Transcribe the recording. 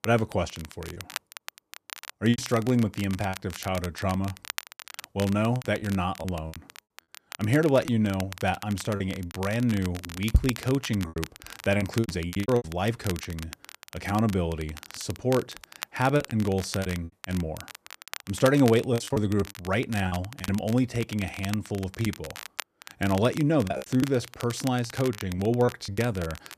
i have a question for you are you struggling with the impact of childhood trauma well know that you're not alone i'm here to let you know that i'm starting a brand new weekly coaching group that includes a year of life coaching accountability support habit and goal setting and more i'm starting a waitlist for the group right now and i'm only taking a handful of people and I'll let you know that through this personalized coaching, we'll work together